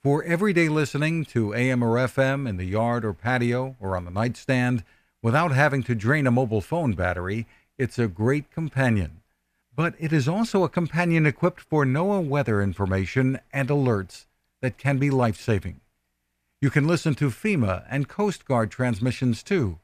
For everyday listening to AM or FM in the yard or patio or on the nightstand without having to drain a mobile phone battery, it's a great companion. But it is also a companion equipped for NOAA weather information and alerts that can be life saving. You can listen to FEMA and Coast Guard transmissions too.